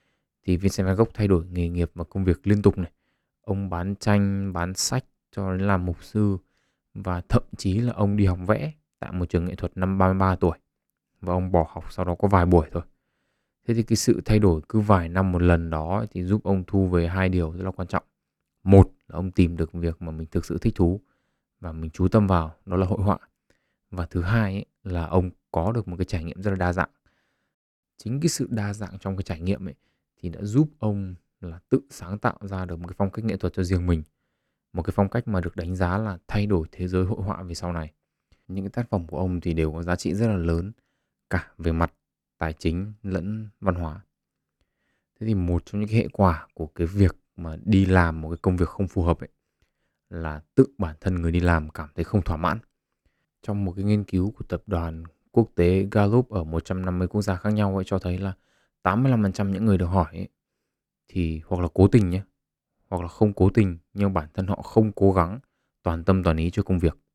thì Vincent van Gogh thay đổi nghề nghiệp và công việc liên tục này ông bán tranh, bán sách cho đến làm mục sư và thậm chí là ông đi học vẽ tại một trường nghệ thuật năm 33 tuổi và ông bỏ học sau đó có vài buổi thôi. Thế thì cái sự thay đổi cứ vài năm một lần đó thì giúp ông thu về hai điều rất là quan trọng. Một là ông tìm được việc mà mình thực sự thích thú và mình chú tâm vào, đó là hội họa. Và thứ hai ấy là ông có được một cái trải nghiệm rất là đa dạng. Chính cái sự đa dạng trong cái trải nghiệm ấy thì đã giúp ông là tự sáng tạo ra được một cái phong cách nghệ thuật cho riêng mình. Một cái phong cách mà được đánh giá là thay đổi thế giới hội họa về sau này. Những cái tác phẩm của ông thì đều có giá trị rất là lớn, cả về mặt tài chính lẫn văn hóa. Thế thì một trong những cái hệ quả của cái việc mà đi làm một cái công việc không phù hợp ấy, là tự bản thân người đi làm cảm thấy không thỏa mãn. Trong một cái nghiên cứu của tập đoàn quốc tế Gallup ở 150 quốc gia khác nhau ấy, cho thấy là 85% những người được hỏi ấy, thì hoặc là cố tình nhé hoặc là không cố tình nhưng bản thân họ không cố gắng toàn tâm toàn ý cho công việc